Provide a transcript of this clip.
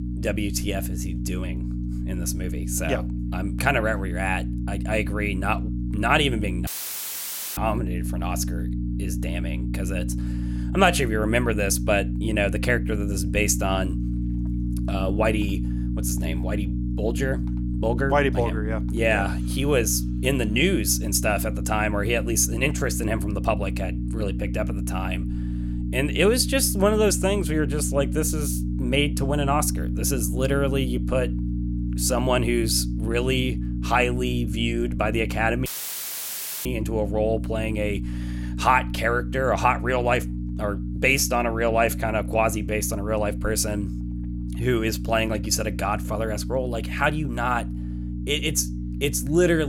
"WTF is he doing in this movie?" So yeah. I'm kind of right where you're at. I, I agree. Not not even being nominated for an Oscar is damning because it's. I'm not sure if you remember this, but you know the character that this is based on, uh, Whitey. What's his name? Whitey Bulger. Bulger. Whitey Bulger, yeah. yeah. Yeah. He was in the news and stuff at the time, or he at least an interest in him from the public had really picked up at the time. And it was just one of those things where you just like, this is made to win an Oscar. This is literally you put someone who's really highly viewed by the Academy into a role playing a hot character, a hot real life, or based on a real life kind of quasi based on a real life person who is playing, like you said, a godfather-esque role. Like how do you not it's it's